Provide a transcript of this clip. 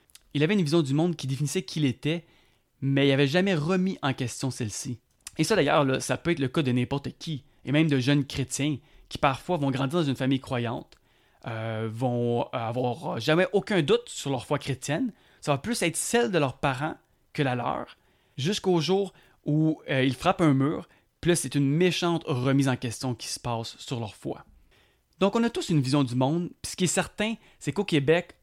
Il avait une vision du monde qui définissait qui il était, mais il n'avait jamais remis en question celle-ci. Et ça d'ailleurs, là, ça peut être le cas de n'importe qui, et même de jeunes chrétiens qui parfois vont grandir dans une famille croyante, euh, vont avoir jamais aucun doute sur leur foi chrétienne, ça va plus être celle de leurs parents que la leur. Jusqu'au jour où euh, ils frappent un mur, puis là, c'est une méchante remise en question qui se passe sur leur foi. Donc, on a tous une vision du monde, puis ce qui est certain, c'est qu'au Québec,